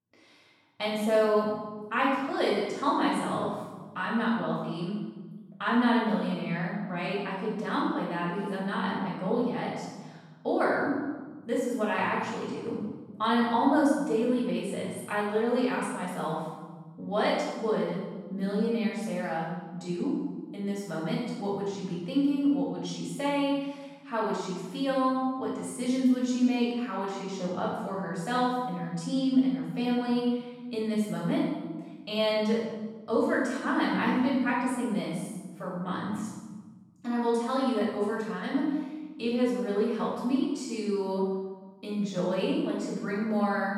And so I could tell myself I'm not wealthy, I'm not a millionaire, right? I could downplay that because I'm not at my goal yet. Or this is what I actually do on an almost daily basis, I literally ask myself, what would Millionaire Sarah, do in this moment? What would she be thinking? What would she say? How would she feel? What decisions would she make? How would she show up for herself and her team and her family in this moment? And over time, I have been practicing this for months. And I will tell you that over time, it has really helped me to enjoy, like to bring more